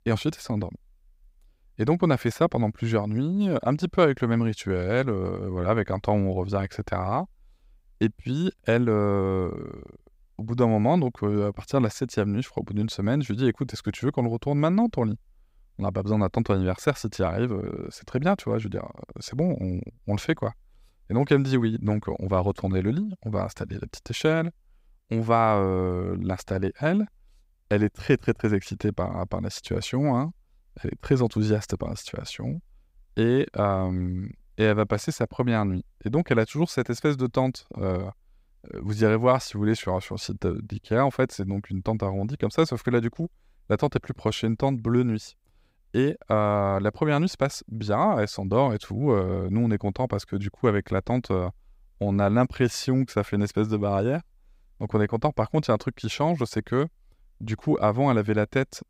Et ensuite, elle s'est endormie. Et donc, on a fait ça pendant plusieurs nuits, un petit peu avec le même rituel, euh, voilà, avec un temps où on revient, etc. Et puis, elle, euh, au bout d'un moment, donc euh, à partir de la septième nuit, je crois, au bout d'une semaine, je lui dis écoute, est-ce que tu veux qu'on le retourne maintenant, ton lit On n'a pas besoin d'attendre ton anniversaire, si tu y arrives, euh, c'est très bien, tu vois, je veux dire, euh, c'est bon, on, on le fait, quoi. Et donc, elle me dit oui, donc on va retourner le lit, on va installer la petite échelle, on va euh, l'installer, elle. Elle est très, très, très excitée par, par la situation, hein. Elle est très enthousiaste par la situation. Et, euh, et elle va passer sa première nuit. Et donc, elle a toujours cette espèce de tente. Euh, vous irez voir si vous voulez sur, sur le site d'IKEA. En fait, c'est donc une tente arrondie comme ça. Sauf que là, du coup, la tente est plus proche. une tente bleue nuit. Et euh, la première nuit se passe bien. Elle s'endort et tout. Euh, nous, on est contents parce que, du coup, avec la tente, euh, on a l'impression que ça fait une espèce de barrière. Donc, on est content. Par contre, il y a un truc qui change c'est que. Du coup, avant, elle avait la tête